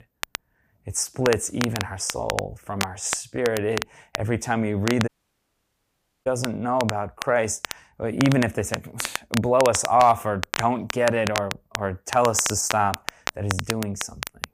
it splits even our soul from our spirit it, every time we read this doesn't know about Christ even if they say, "Blow us off," or "Don't get it," or "Or tell us to stop," that is doing something.